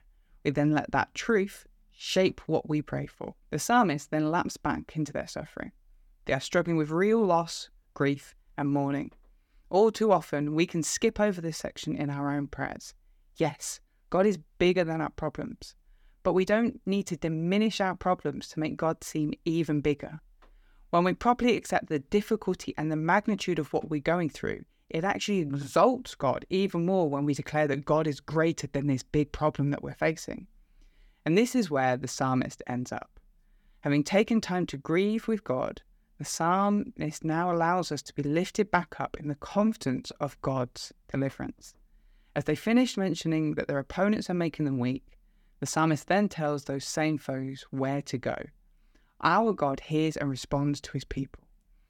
We then let that truth shape what we pray for. The psalmist then lapse back into their suffering. They are struggling with real loss, grief, and mourning. All too often we can skip over this section in our own prayers. Yes, God is bigger than our problems, but we don't need to diminish our problems to make God seem even bigger. When we properly accept the difficulty and the magnitude of what we're going through, it actually exalts God even more when we declare that God is greater than this big problem that we're facing. And this is where the psalmist ends up. Having taken time to grieve with God, the psalmist now allows us to be lifted back up in the confidence of God's deliverance. As they finish mentioning that their opponents are making them weak, the psalmist then tells those same foes where to go. Our God hears and responds to his people.